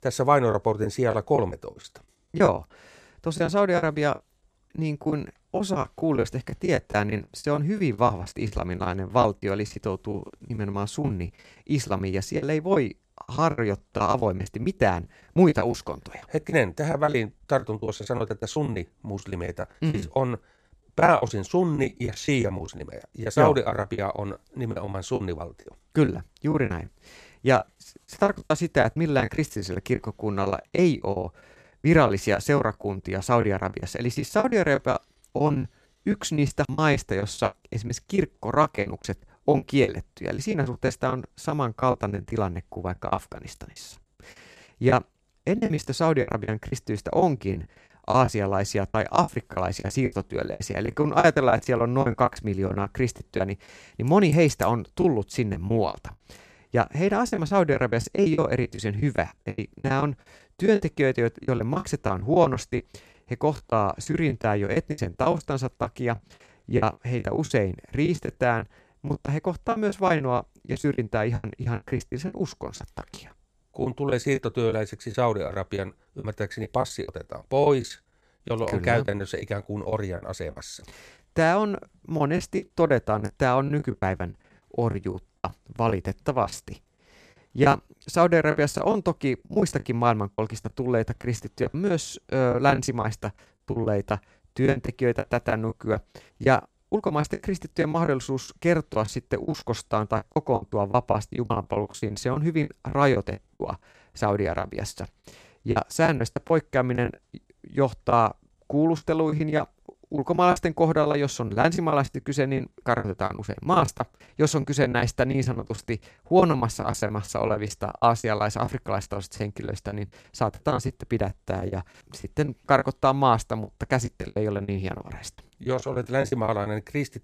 tässä vainoraportin siellä 13. Joo. Tosiaan Saudi-Arabia, niin kuin osa kuulijoista ehkä tietää, niin se on hyvin vahvasti islamilainen valtio, eli sitoutuu nimenomaan sunni-islamiin. ja Siellä ei voi harjoittaa avoimesti mitään muita uskontoja. Hetkinen, tähän väliin tartun tuossa. Sanoit, että sunni-muslimeita. Mm. Siis on pääosin sunni- ja shia Ja Saudi-Arabia Joo. on nimenomaan sunnivaltio. Kyllä, juuri näin. Ja se tarkoittaa sitä, että millään kristillisellä kirkkokunnalla ei ole virallisia seurakuntia Saudi-Arabiassa. Eli siis Saudi-Arabia on yksi niistä maista, jossa esimerkiksi kirkkorakennukset on kielletty. Eli siinä suhteessa tämä on samankaltainen tilanne kuin vaikka Afganistanissa. Ja enemmistö Saudi-Arabian kristyistä onkin aasialaisia tai afrikkalaisia siirtotyöläisiä. Eli kun ajatellaan, että siellä on noin kaksi miljoonaa kristittyä, niin, niin moni heistä on tullut sinne muualta. Ja heidän asema Saudi-Arabiassa ei ole erityisen hyvä. Eli nämä on työntekijöitä, joille maksetaan huonosti. He kohtaa syrjintää jo etnisen taustansa takia ja heitä usein riistetään, mutta he kohtaa myös vainoa ja syrjintää ihan, ihan kristillisen uskonsa takia. Kun tulee siirtotyöläiseksi Saudi-Arabian, ymmärtääkseni passi otetaan pois, jolloin on Kyllä. käytännössä ikään kuin orjan asemassa. Tämä on monesti, todetaan, että tämä on nykypäivän Orjuutta valitettavasti. Ja Saudi-Arabiassa on toki muistakin maailmankolkista tulleita kristittyjä, myös ö, länsimaista tulleita työntekijöitä tätä nykyään. Ja ulkomaisten kristittyjen mahdollisuus kertoa sitten uskostaan tai kokoontua vapaasti paluksiin se on hyvin rajoitettua Saudi-Arabiassa. Ja säännöistä poikkeaminen johtaa kuulusteluihin ja Ulkomaalaisten kohdalla, jos on länsimaalaisesti kyse, niin karkotetaan usein maasta. Jos on kyse näistä niin sanotusti huonommassa asemassa olevista aasialais-afrikkalaisista henkilöistä, niin saatetaan sitten pidättää ja sitten karkottaa maasta, mutta käsittely ei ole niin hienovaraista. Jos olet länsimaalainen niin